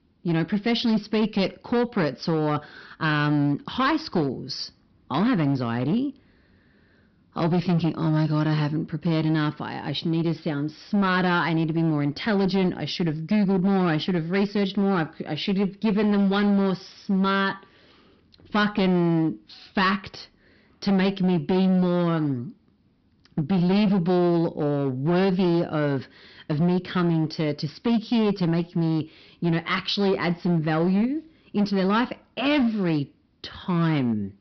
you know professionally speak at corporates or um high schools i'll have anxiety i'll be thinking oh my god i haven't prepared enough i should need to sound smarter i need to be more intelligent i should have googled more i should have researched more i should have given them one more smart fucking fact to make me be more believable or worthy of of me coming to to speak here to make me you know actually add some value into their life every time